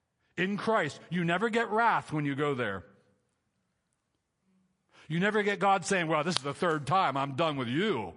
in christ you never get wrath when you go there you never get god saying well this is the third time i'm done with you